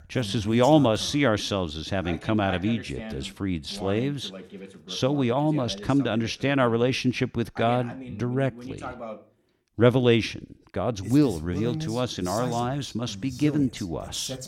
Just as we all must see ourselves as having come out of Egypt as freed slaves, so we all must come to understand our relationship with God directly. Revelation, God's will revealed to us in our lives, must be given to us,